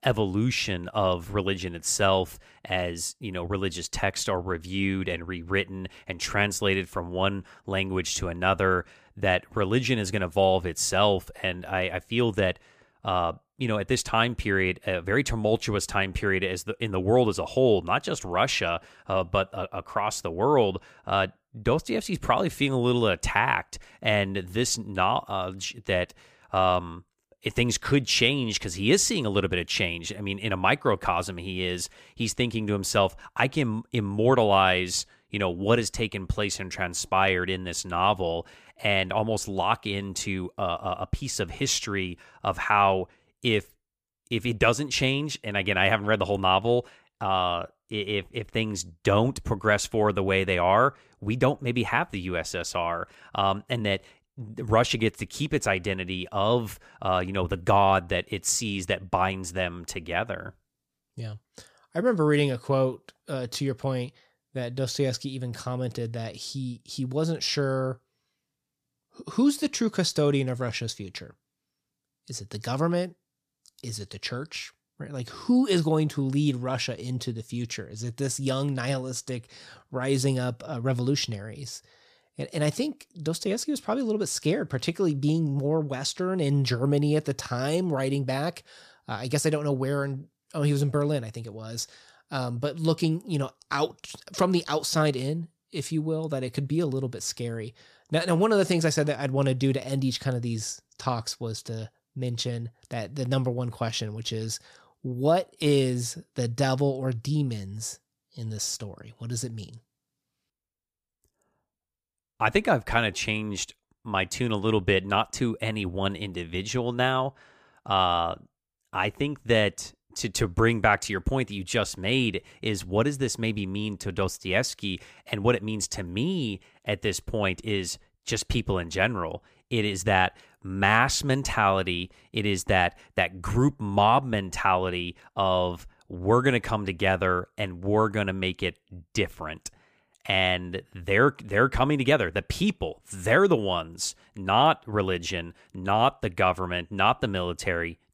evolution of religion itself, as you know, religious texts are reviewed and rewritten and translated from one language to another. That religion is going to evolve itself, and I, I feel that uh, you know, at this time period, a very tumultuous time period as the, in the world as a whole, not just Russia, uh, but uh, across the world, uh is probably feeling a little attacked, and this knowledge that. Um, if things could change because he is seeing a little bit of change. I mean, in a microcosm, he is. He's thinking to himself, "I can immortalize, you know, what has taken place and transpired in this novel, and almost lock into a, a piece of history of how if if it doesn't change, and again, I haven't read the whole novel. uh if if things don't progress for the way they are, we don't maybe have the USSR, um, and that." Russia gets to keep its identity of, uh, you know, the god that it sees that binds them together. Yeah, I remember reading a quote uh, to your point that Dostoevsky even commented that he he wasn't sure who's the true custodian of Russia's future. Is it the government? Is it the church? Right? Like, who is going to lead Russia into the future? Is it this young nihilistic rising up uh, revolutionaries? And, and i think dostoevsky was probably a little bit scared particularly being more western in germany at the time writing back uh, i guess i don't know where in oh he was in berlin i think it was um, but looking you know out from the outside in if you will that it could be a little bit scary now, now one of the things i said that i'd want to do to end each kind of these talks was to mention that the number one question which is what is the devil or demons in this story what does it mean i think i've kind of changed my tune a little bit not to any one individual now uh, i think that to, to bring back to your point that you just made is what does this maybe mean to dostoevsky and what it means to me at this point is just people in general it is that mass mentality it is that, that group mob mentality of we're going to come together and we're going to make it different and they're they're coming together, the people they're the ones, not religion, not the government, not the military,